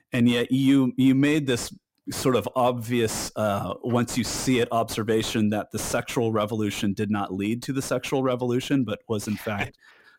And yet you you made this sort of obvious uh, once you see it observation that the sexual revolution did not lead to the sexual revolution but was in fact